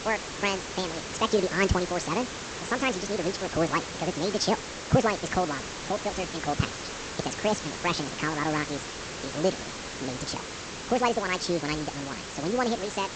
Work, friends, family, expect you to be on 24 7. Well, sometimes you just need to reach for a Coors Light because it's made to chill. Coors Light is cold lagered, cold filtered, and cold packaged. It's as crisp and refreshing as the Colorado Rockies. It is literally made to chill. Coors Light is the one I choose when I need to unwind. So when you want to hit reset,